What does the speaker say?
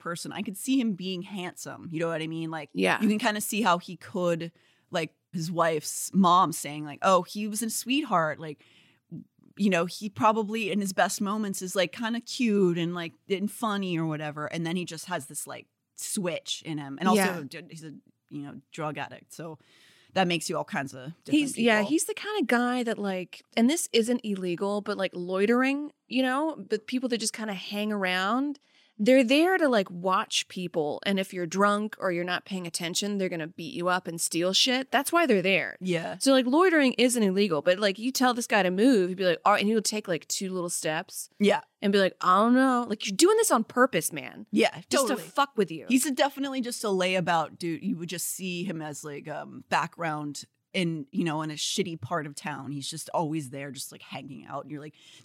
person, I could see him being handsome. You know what I mean? Like, yeah, you can kind of see how he could like his wife's mom saying like, oh, he was a sweetheart. Like, you know, he probably in his best moments is like kind of cute and like and funny or whatever. And then he just has this like switch in him, and also yeah. he's a you know drug addict so that makes you all kinds of different he's, yeah he's the kind of guy that like and this isn't illegal but like loitering you know but people that just kind of hang around they're there to like watch people and if you're drunk or you're not paying attention, they're gonna beat you up and steal shit. That's why they're there. Yeah. So like loitering isn't illegal, but like you tell this guy to move, he'd be like, all right, and he'll take like two little steps. Yeah. And be like, I don't know. Like you're doing this on purpose, man. Yeah. Just totally. to fuck with you. He's definitely just a layabout dude. You would just see him as like um background in, you know, in a shitty part of town. He's just always there, just like hanging out. And you're like,